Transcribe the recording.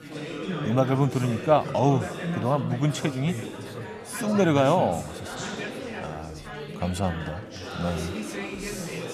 음악 앨범 들으니까 어우, 그동안 묵은 체중이 쑥 내려가요 하셨습니다 아 감사합니다 네.